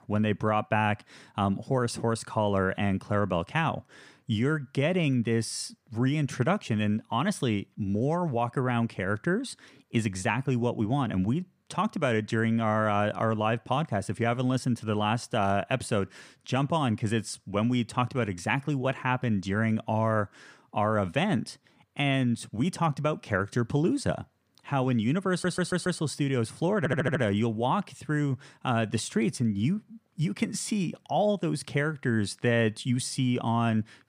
when they brought back um, Horace, Horse Collar, and Clarabelle Cow. You're getting this reintroduction. And honestly, more walk around characters is exactly what we want. And we talked about it during our uh, our live podcast. If you haven't listened to the last uh, episode, jump on because it's when we talked about exactly what happened during our, our event. And we talked about character palooza. How in Universal Studios Florida, you'll walk through uh, the streets and you you can see all those characters that you see on